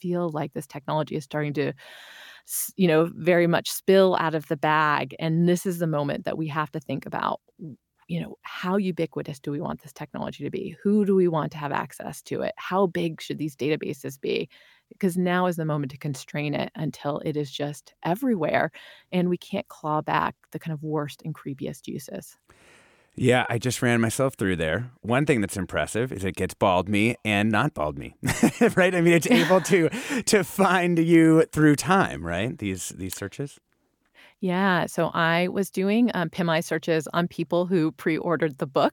like this technology is starting to you know very much spill out of the bag and this is the moment that we have to think about you know how ubiquitous do we want this technology to be who do we want to have access to it how big should these databases be because now is the moment to constrain it until it is just everywhere and we can't claw back the kind of worst and creepiest uses yeah, I just ran myself through there. One thing that's impressive is it gets bald me and not bald me. right? I mean it's yeah. able to to find you through time, right? These these searches yeah. So I was doing um, PIMI searches on people who pre-ordered the